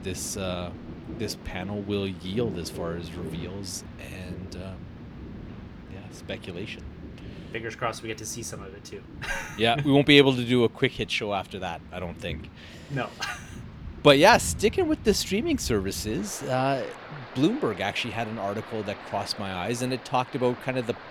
this, uh, this panel will yield as far as reveals and, uh, yeah, speculation. Fingers crossed. We get to see some of it too. yeah. We won't be able to do a quick hit show after that. I don't think. No. But yeah, sticking with the streaming services, uh, Bloomberg actually had an article that crossed my eyes and it talked about kind of the